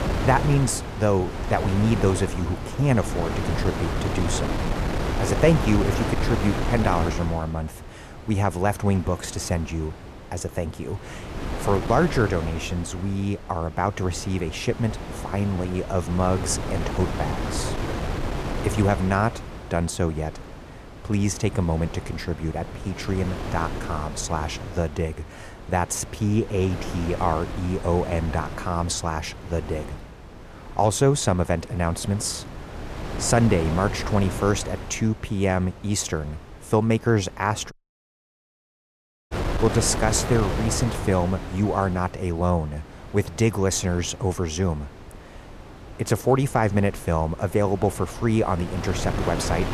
that means though that we need those of you who can afford to contribute to do so as a thank you if you contribute $10 or more a month we have left wing books to send you as a thank you for larger donations we are about to receive a shipment finally of mugs and tote bags if you have not done so yet please take a moment to contribute at patreon.com slash the dig that's p-a-t-r-e-o-n dot com slash the dig also some event announcements sunday march 21st at 2 p.m eastern filmmakers astra will discuss their recent film you are not alone with dig listeners over zoom it's a 45-minute film available for free on the intercept website,